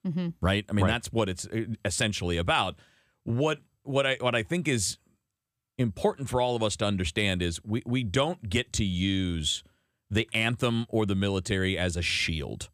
mm-hmm. right i mean right. that's what it's essentially about what what i what i think is important for all of us to understand is we we don't get to use the anthem or the military as a shield